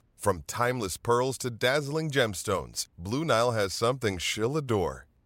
From timeless pearls to dazzling gemstones, Blue Nile has something she'll adore.